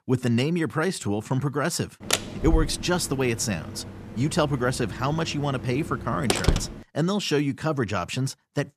with the name your price tool from progressive it works just the way it sounds you tell Progressive how much you want to pay for car insurance, and they'll show you coverage options that